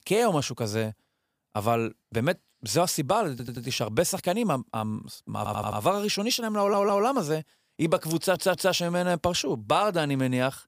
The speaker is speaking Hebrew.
או משהו כזה, אבל באמת זו הסיבה לדעתי שהרבה שחקנים, המעבר הראשוני שלהם לעולם הזה, היא בקבוצה שממנה הם פרשו. ברדה אני מניח,